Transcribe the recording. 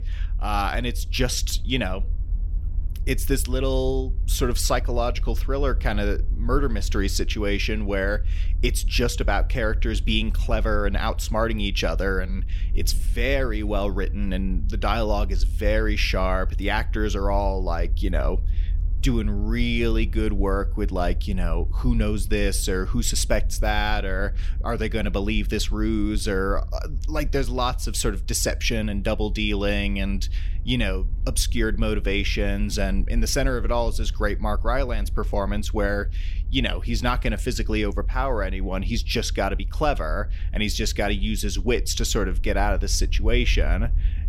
and it's just, you know, it's this little sort of psychological thriller kind of murder mystery situation where it's just about characters being clever and outsmarting each other and it's very well written and the dialogue is very sharp the actors are all like you know Doing really good work with, like, you know, who knows this or who suspects that or are they going to believe this ruse or uh, like there's lots of sort of deception and double dealing and, you know, obscured motivations. And in the center of it all is this great Mark Ryland's performance where, you know, he's not going to physically overpower anyone. He's just got to be clever and he's just got to use his wits to sort of get out of this situation.